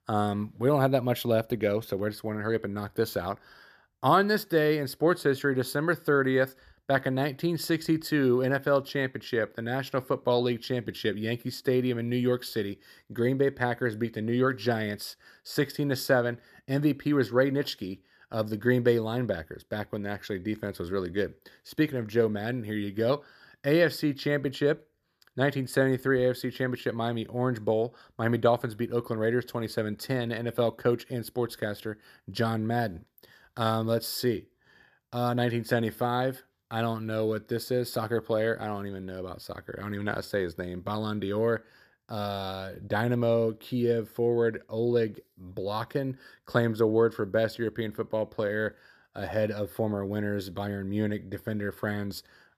Um, we don't have that much left to go, so we just want to hurry up and knock this out. On this day in sports history, December 30th, back in 1962, NFL Championship, the National Football League Championship, Yankee Stadium in New York City, Green Bay Packers beat the New York Giants 16 to 7. MVP was Ray Nitschke. Of the Green Bay linebackers back when actually defense was really good. Speaking of Joe Madden, here you go. AFC Championship, 1973 AFC Championship, Miami Orange Bowl. Miami Dolphins beat Oakland Raiders, 27 10. NFL coach and sportscaster John Madden. Uh, let's see. Uh, 1975. I don't know what this is. Soccer player. I don't even know about soccer. I don't even know how to say his name. Balan Dior. Uh, Dynamo Kiev forward Oleg blokhin claims award for best European football player ahead of former winners Bayern Munich defender Franz